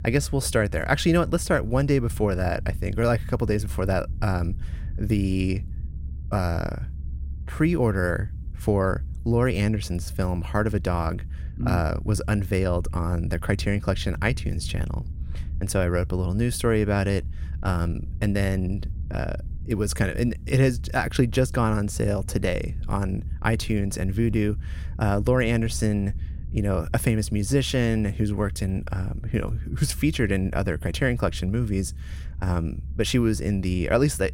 I guess we'll start there. Actually, you know what? Let's start one day before that, I think, or like a couple of days before that, um the uh pre-order for Laurie Anderson's film Heart of a Dog mm. uh was unveiled on the Criterion Collection iTunes channel. And so I wrote up a little news story about it. Um and then uh it was kind of, and it has actually just gone on sale today on iTunes and Vudu. Uh, Laurie Anderson, you know, a famous musician who's worked in, um, you know, who's featured in other Criterion Collection movies, um, but she was in the, or at least